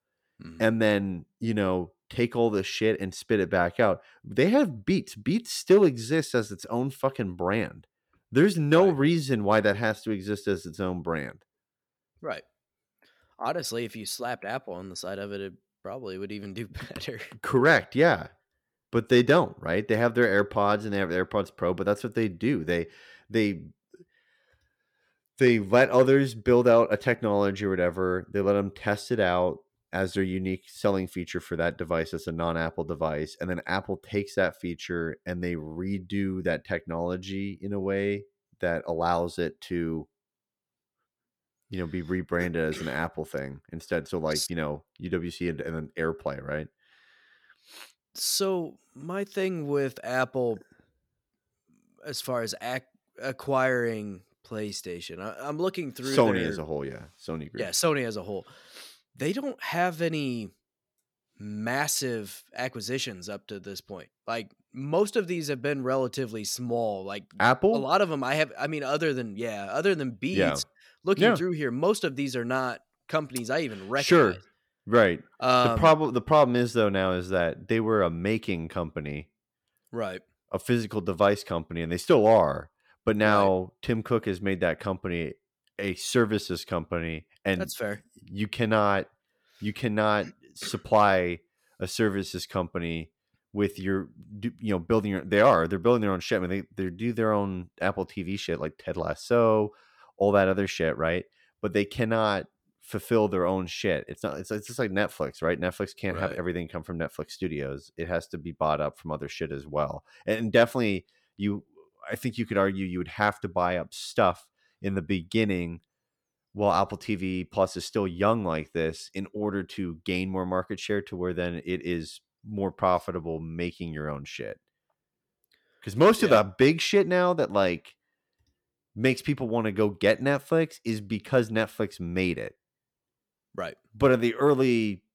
mm-hmm. and then you know take all the shit and spit it back out. They have beats. Beats still exists as its own fucking brand. There's no right. reason why that has to exist as its own brand. Right. Honestly, if you slapped Apple on the side of it, it probably would even do better. Correct, yeah. But they don't, right? They have their AirPods and they have their AirPods Pro, but that's what they do. They they they let others build out a technology or whatever. They let them test it out. As their unique selling feature for that device It's a non Apple device, and then Apple takes that feature and they redo that technology in a way that allows it to, you know, be rebranded as an Apple thing instead. So like you know UWC and then AirPlay, right? So my thing with Apple, as far as ac- acquiring PlayStation, I- I'm looking through Sony their- as a whole. Yeah, Sony. Group. Yeah, Sony as a whole. They don't have any massive acquisitions up to this point. Like most of these have been relatively small. Like Apple, a lot of them. I have. I mean, other than yeah, other than Beats. Yeah. Looking yeah. through here, most of these are not companies I even recognize. Sure. Right. Um, the problem. The problem is though now is that they were a making company, right? A physical device company, and they still are. But now right. Tim Cook has made that company a services company and that's fair you cannot you cannot supply a services company with your you know building your, they are they're building their own shit I mean, they, they do their own apple tv shit like ted lasso all that other shit right but they cannot fulfill their own shit it's not it's, it's just like netflix right netflix can't right. have everything come from netflix studios it has to be bought up from other shit as well and definitely you i think you could argue you would have to buy up stuff in the beginning while apple tv plus is still young like this in order to gain more market share to where then it is more profitable making your own shit cuz most yeah. of the big shit now that like makes people want to go get netflix is because netflix made it right but in the early